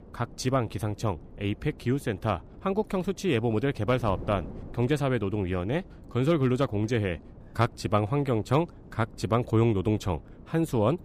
각 지방기상청, 에이펙기후센터, 한국형 수치예보모델개발사업단, 경제사회노동위원회, 건설근로자공제회 각 지방환경청, 각 지방고용노동청, 한수원,